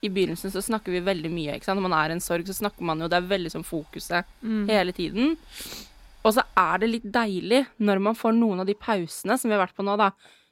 i begynnelsen så snakker vi veldig mye. Ikke sant? Når man er i en sorg, så snakker man jo, det er veldig sånn fokuset mm. hele tiden. Og så er det litt deilig når man får noen av de pausene som vi har vært på nå, da.